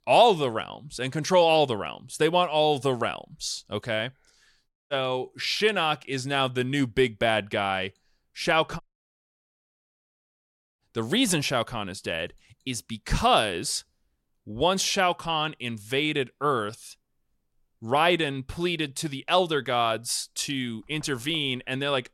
All the realms and control all the realms. They want all the realms. Okay. So Shinnok is now the new big bad guy. Shao Kahn The reason Shao Kahn is dead is because once Shao Kahn invaded Earth, Raiden pleaded to the elder gods to intervene, and they're like,